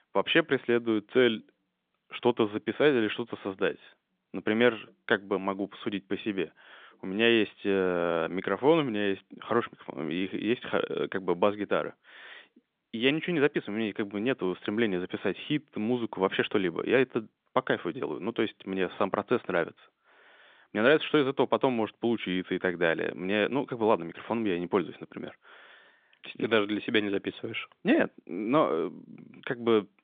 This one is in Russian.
Вообще преследую цель что-то записать или что-то создать. Например, как бы могу посудить по себе. У меня есть микрофон, у меня есть хороший микрофон, есть как бы бас-гитара. я ничего не записываю. У меня как бы нет стремления записать хит, музыку вообще что-либо. Я это по кайфу делаю. Ну то есть мне сам процесс нравится. Мне нравится, что из этого потом может получиться и так далее. Мне, ну как бы ладно, микрофон я не пользуюсь, например. То есть и... Ты даже для себя не записываешь? Нет, но как бы